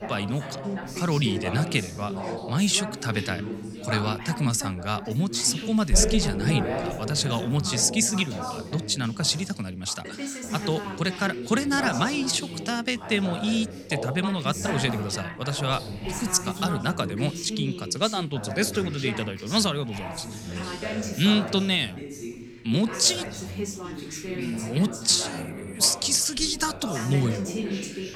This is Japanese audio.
杯のカロリーでなければ毎食食べたい。これは、たくまさんがお餅そこまで好きじゃないのか、私がお餅好きすぎるのか、どっちなのか知りたくなりました。あと、これから、これなら毎食食べてもいいって食べ物があったら教えてください。私はいくつかある中でもチキンカツがダントツです。ということでいただいております。ありがとうございます。うーんとね、餅、餅好きすぎだと思うよ